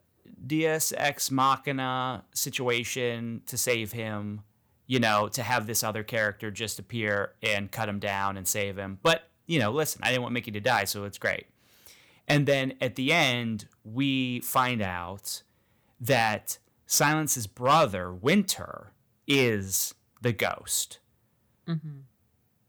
DSX Machina situation to save him, you know, to have this other character just appear and cut him down and save him. But, you know, listen, I didn't want Mickey to die, so it's great. And then at the end, we find out that Silence's brother, Winter, is the ghost. Mm -hmm.